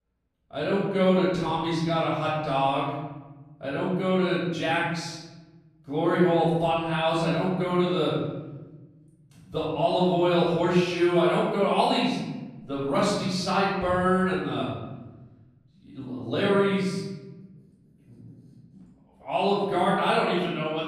I don't go to Tommy's Got a Hot Dog, I don't go to Jack's Glory Hole Fun House, I don't go to the, the olive oil horseshoe, I don't go to all these. The rusty sideburn and the Larry's Olive Garden—I don't even know what